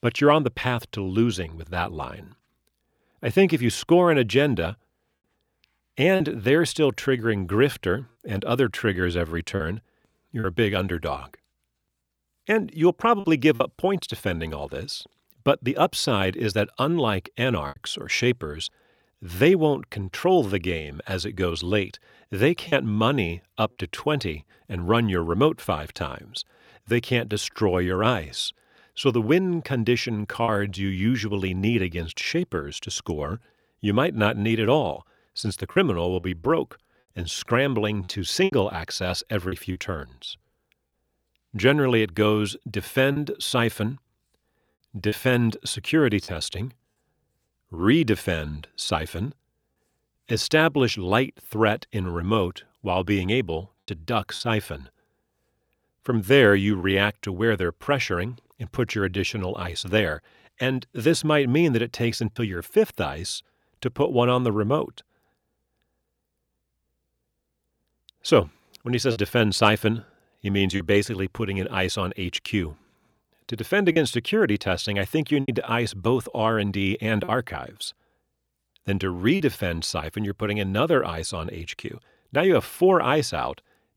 but you're on the path to losing with that line. I think if you score an agenda and they're still triggering Grifter and other triggers every turn, you're a big underdog. And you'll probably give up points defending all this, but the upside is that unlike Anarchs or Shapers, they won't control the game as it goes late. They can't money up to 20 and run your remote five times. They can't destroy your ice. So the win condition cards you usually need against Shapers to score, you might not need at all, since the criminal will be broke. And scrambling to single access every few turns. Generally, it goes defend siphon, defend security testing, redefend siphon, establish light threat in remote while being able to duck siphon. From there, you react to where they're pressuring and put your additional ice there. And this might mean that it takes until your fifth ice to put one on the remote. So, when he says defend siphon, he means you're basically putting an ice on HQ. To defend against security testing, I think you need to ice both R&D and Archives. Then to redefend siphon, you're putting another ice on HQ. Now you have four ice out,